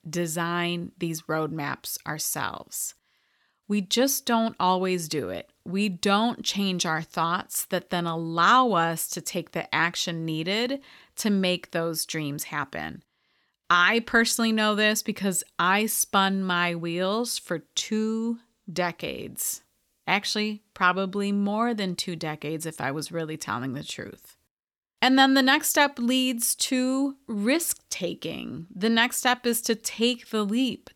design these roadmaps ourselves we just don't always do it we don't change our thoughts that then allow us to take the action needed. To make those dreams happen, I personally know this because I spun my wheels for two decades. Actually, probably more than two decades if I was really telling the truth. And then the next step leads to risk taking. The next step is to take the leap,